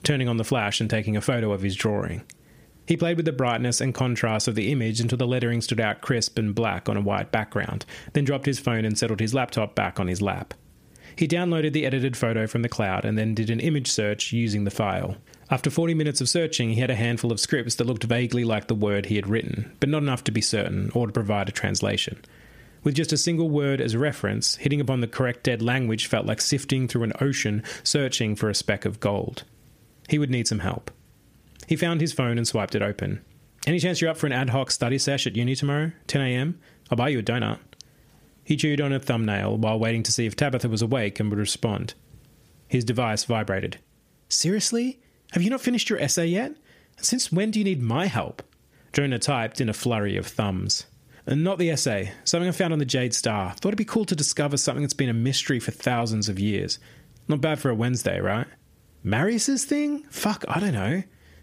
turning on the flash and taking a photo of his drawing. He played with the brightness and contrast of the image until the lettering stood out crisp and black on a white background, then dropped his phone and settled his laptop back on his lap. He downloaded the edited photo from the cloud and then did an image search using the file. After 40 minutes of searching, he had a handful of scripts that looked vaguely like the word he had written, but not enough to be certain or to provide a translation. With just a single word as reference, hitting upon the correct dead language felt like sifting through an ocean searching for a speck of gold. He would need some help. He found his phone and swiped it open. Any chance you're up for an ad hoc study sesh at uni tomorrow, 10 a.m.? I'll buy you a donut. He chewed on a thumbnail while waiting to see if Tabitha was awake and would respond. His device vibrated. Seriously, have you not finished your essay yet? And since when do you need my help? Jonah typed in a flurry of thumbs. Not the essay. Something I found on the Jade Star. Thought it'd be cool to discover something that's been a mystery for thousands of years. Not bad for a Wednesday, right? Marius's thing? Fuck, I don't know.